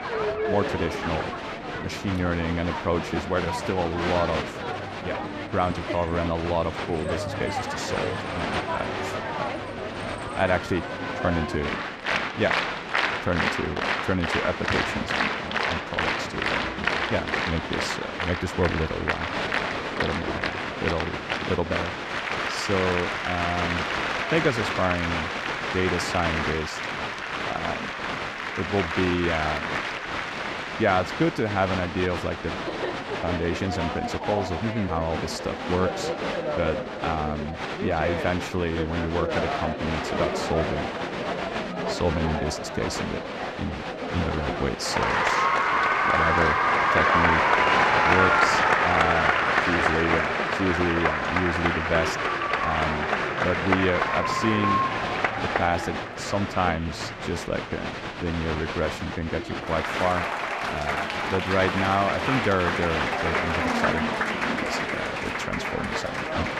uh, more traditional machine learning and approaches where there's still a lot of yeah ground to cover and a lot of cool business cases to solve and uh, uh, uh, and actually turn into uh, yeah turn into uh, turn into applications and, and, and products to uh, yeah make this uh, make this world a little uh, uh, little more uh, little uh, little better so um, I think as aspiring data scientist um, it will be uh, yeah it's good to have an idea of like the foundations and principles of mm-hmm. how all this stuff works but um, yeah eventually when you work at a company it's about solving uh, solving a business case in the in the in the right way so uh, whatever technique works uh, it's usually uh, it's usually uh, usually the best um, but we uh, I've seen in the past that sometimes just like a, linear regression can get you quite far uh, but right now i think there there there are tons of exciting opportunities uh, with transformers and and